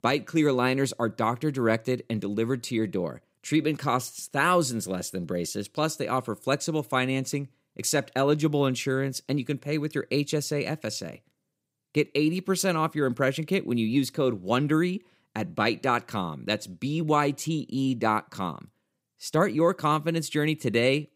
bite clear aligners are doctor directed and delivered to your door treatment costs thousands less than braces plus they offer flexible financing accept eligible insurance and you can pay with your hsa fsa Get 80% off your impression kit when you use code WONDERY at That's Byte.com. That's B-Y-T-E dot Start your confidence journey today